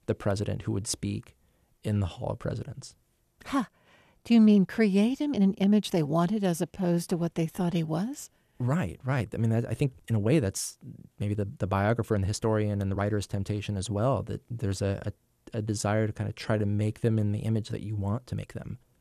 the president who would speak in the Hall of Presidents. Ha. Huh. Do you mean create him in an image they wanted as opposed to what they thought he was? Right, right. I mean, I think in a way that's maybe the, the biographer and the historian and the writer's temptation as well that there's a, a, a desire to kind of try to make them in the image that you want to make them,